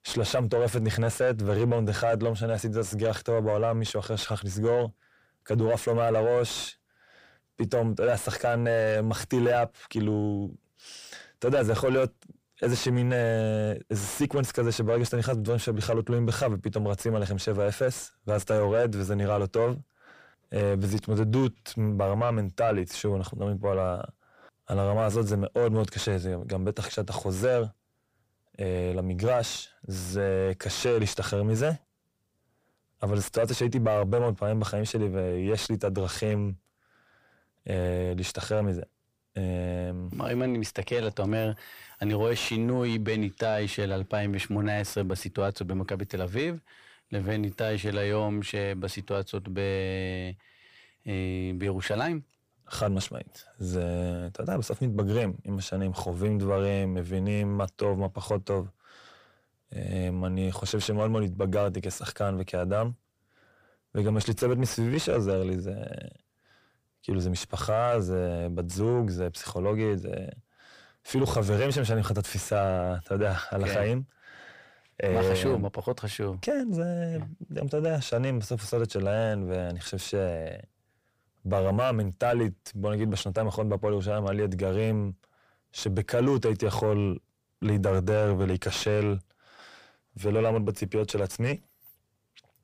שלושה מטורפת נכנסת, וריבאונד אחד, לא משנה, עשיתי את הסגירה הכי טובה בעולם, מישהו אחר שכח לסגור, כדורעף לו לא מעל הראש, פתאום, אתה יודע, שחקן מחטיא לאפ, כאילו... אתה יודע, זה יכול להיות איזשהו מין, איזה סיקווינס כזה, שברגע שאתה נכנס בדברים שבכלל לא תלויים בך, ופתאום רצים עליכם 7-0, ואז אתה יורד, וזה נראה לא טוב. וזו התמודדות ברמה המנטלית, שוב, אנחנו מדברים פה עלה, על הרמה הזאת, זה מאוד מאוד קשה, זה גם בטח כשאתה חוזר אה, למגרש, זה קשה להשתחרר מזה. אבל זו סיטואציה שהייתי בה הרבה מאוד פעמים בחיים שלי, ויש לי את הדרכים אה, להשתחרר מזה. כלומר, אם אני מסתכל, אתה אומר, אני רואה שינוי בין איתי של 2018 בסיטואציות במכבי תל אביב, לבין איתי של היום שבסיטואציות בירושלים. חד משמעית. זה, אתה יודע, בסוף מתבגרים עם השנים, חווים דברים, מבינים מה טוב, מה פחות טוב. אני חושב שמאוד מאוד התבגרתי כשחקן וכאדם, וגם יש לי צוות מסביבי שעוזר לי, זה... כאילו, זה משפחה, זה בת זוג, זה פסיכולוגית, זה... אפילו חברים שמשנים לך את התפיסה, אתה יודע, על החיים. מה חשוב, מה פחות חשוב. כן, זה... גם אתה יודע, שנים בסוף הסודת שלהן, ואני חושב שברמה המנטלית, בוא נגיד בשנתיים האחרונות בהפועל ירושלים, היה לי אתגרים שבקלות הייתי יכול להידרדר ולהיכשל, ולא לעמוד בציפיות של עצמי.